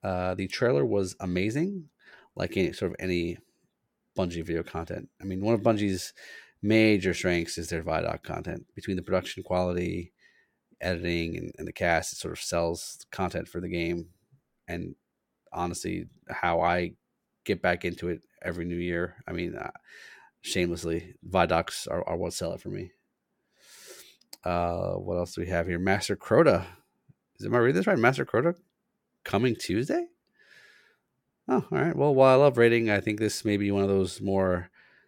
Uh, the trailer was amazing, like any sort of any Bungie video content. I mean, one of Bungie's major strengths is their Vidoc content. Between the production quality editing and, and the cast, it sort of sells content for the game and honestly how I get back into it every new year. I mean uh, shamelessly vidocs are, are what sell it for me. Uh what else do we have here? Master Crota. Is it my reading this right? Master Crota coming Tuesday? Oh all right. Well while I love raiding I think this may be one of those more